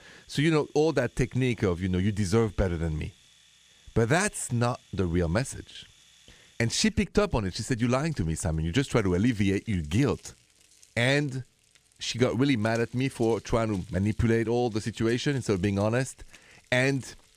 So, you know, all that technique of, you know, you deserve better than me. But that's not the real message. And she picked up on it. She said, You're lying to me, Simon. You just try to alleviate your guilt. And she got really mad at me for trying to manipulate all the situation instead of being honest. And